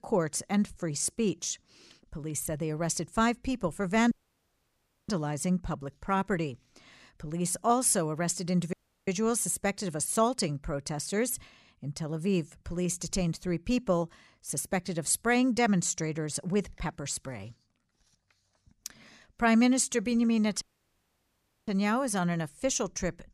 courts and free speech. Police said they arrested five people for vandalizing public property. Police also arrested individuals suspected of assaulting protesters. In Tel Aviv, police detained three people suspected of spraying demonstrators with pepper spray. Prime Minister Benjamin Netanyahu is on an official trip